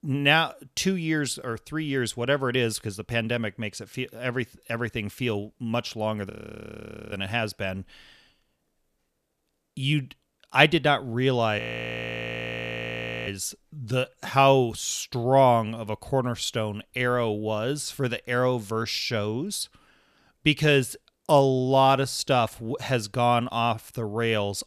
now two years or three years, whatever it is, because the pandemic makes it feel every everything feel much longer than it has been. You, I did not realize the how strong of a cornerstone Arrow was for the Arrowverse shows, because a lot of stuff has gone off the rails